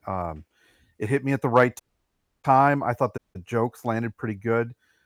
um, it hit me at the right time, I thought the jokes landed pretty good.